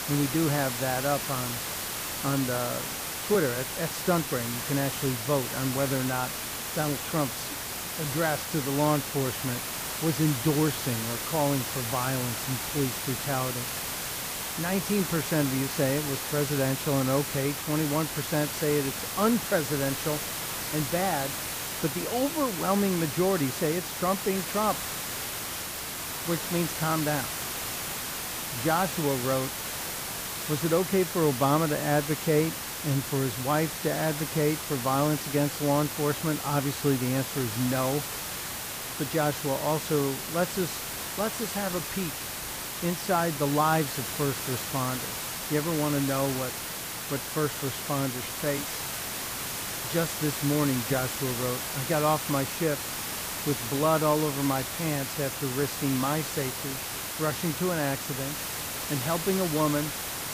and we do have that up on on the Twitter at, at Stuntbrain. You can actually vote on whether or not Donald Trump's address to the law enforcement was endorsing or calling for violence and police brutality. Nineteen percent of you say it was presidential and OK. Twenty one percent say it's unpresidential and bad. But the overwhelming majority say it's Trump being Trump. Which means calm down joshua wrote was it okay for obama to advocate and for his wife to advocate for violence against law enforcement obviously the answer is no but joshua also lets us, lets us have a peek inside the lives of first responders. you ever want to know what what first responders face just this morning joshua wrote i got off my shift with blood all over my pants after risking my safety. Rushing to an accident and helping a woman